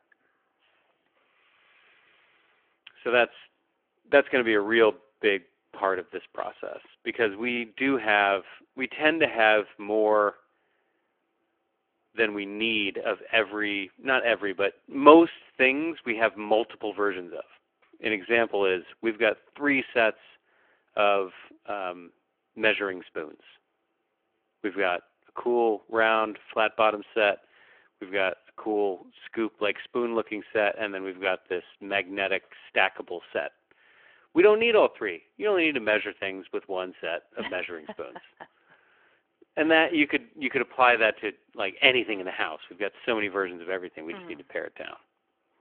So that's that's going to be a real big part of this process because we do have we tend to have more than we need of every not every but most things we have multiple versions of. An example is we've got three sets of um, measuring spoons. We've got a cool round flat bottom set. We've got cool scoop like spoon looking set and then we've got this magnetic stackable set we don't need all three you only need to measure things with one set of measuring spoons and that you could you could apply that to like anything in the house we've got so many versions of everything we just mm-hmm. need to pare it down